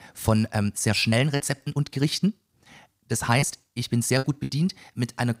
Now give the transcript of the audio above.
von ähm, sehr schnellen Rezepten und Gerichten. Das heißt, ich bin sehr gut bedient mit einer